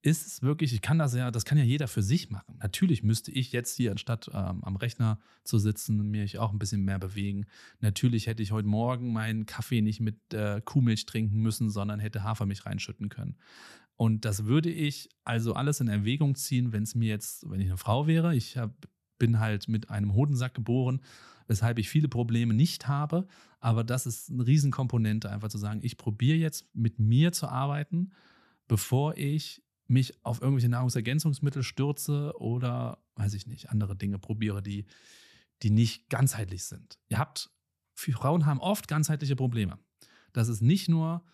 Ist es wirklich, ich kann das ja, das kann ja jeder für sich machen. Natürlich müsste ich jetzt hier, anstatt ähm, am Rechner zu sitzen, mich auch ein bisschen mehr bewegen. Natürlich hätte ich heute Morgen meinen Kaffee nicht mit äh, Kuhmilch trinken müssen, sondern hätte Hafermilch reinschütten können. Und das würde ich also alles in Erwägung ziehen, wenn es mir jetzt, wenn ich eine Frau wäre. Ich hab, bin halt mit einem Hodensack geboren, weshalb ich viele Probleme nicht habe. Aber das ist eine Riesenkomponente, einfach zu sagen, ich probiere jetzt mit mir zu arbeiten, bevor ich. Mich auf irgendwelche Nahrungsergänzungsmittel stürze oder weiß ich nicht, andere Dinge probiere, die die nicht ganzheitlich sind. Ihr habt, Frauen haben oft ganzheitliche Probleme. Das ist nicht nur